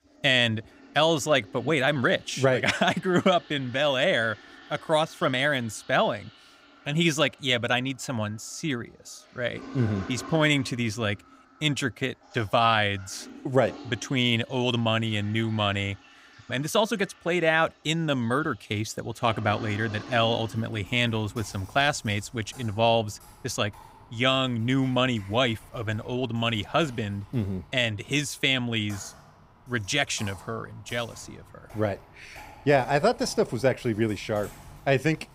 And Elle's like, but wait, I'm rich. Right. Like, I grew up in Bel Air across from Aaron's spelling. And he's like, yeah, but I need someone serious, right? Mm-hmm. He's pointing to these like intricate divides right between old money and new money. And this also gets played out in the murder case that we'll talk about later that L ultimately handles with some classmates which involves this like young new money wife of an old money husband mm-hmm. and his family's rejection of her and jealousy of her. Right. Yeah, I thought this stuff was actually really sharp I think